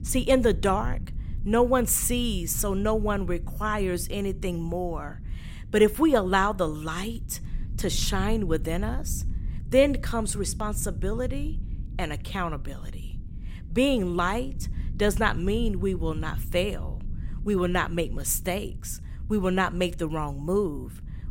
See, in the dark, no one sees, so no one requires anything more. But if we allow the light to shine within us, then comes responsibility and accountability. Being light does not mean we will not fail. We will not make mistakes. We will not make the wrong move.